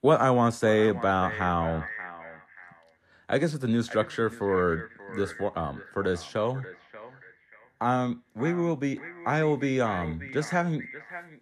what i want to say about how i guess with the new structure for this for um for this show um we will be i will be um just having